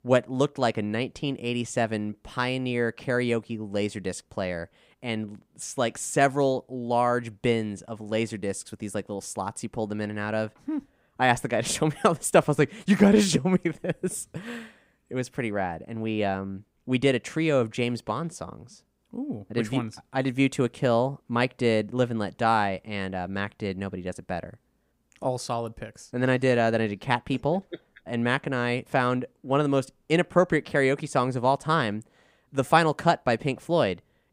What looked like a 1987 Pioneer karaoke laser disc player and like several large bins of laser discs with these like little slots, you pulled them in and out of. Hmm. I asked the guy to show me all this stuff. I was like, "You gotta show me this!" It was pretty rad. And we, um, we did a trio of James Bond songs. Ooh, I did which v- ones? I did View to a Kill. Mike did Live and Let Die, and uh, Mac did Nobody Does It Better. All solid picks. And then I did uh, then I did Cat People. And Mac and I found one of the most inappropriate karaoke songs of all time, "The Final Cut" by Pink Floyd.